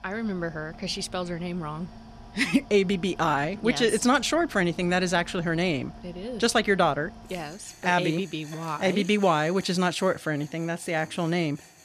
I remember her because she spelled her name wrong. A B B I, which yes. is it's not short for anything. That is actually her name. It is. Just like your daughter. Yes. Abby. A-B-B-Y. A-B-B-Y, which is not short for anything. That's the actual name.